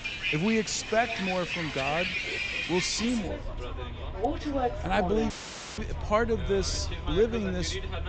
if we expect more from god we'll see more and i believe part of this living this